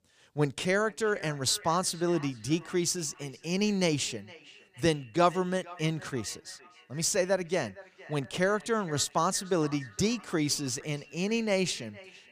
when character and responsibility decreases in any nation then government increases let me say that again when character and responsibility decreases in any nation